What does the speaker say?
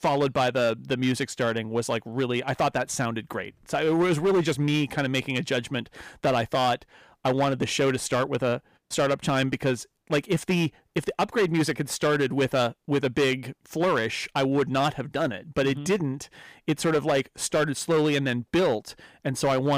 followed by the the music starting, was like really I thought that sounded great. So it was really just me kind of making a judgment that I thought I wanted the show to start with a startup time because like if the if the upgrade music had started with a with a big flourish i would not have done it but it mm-hmm. didn't it sort of like started slowly and then built and so i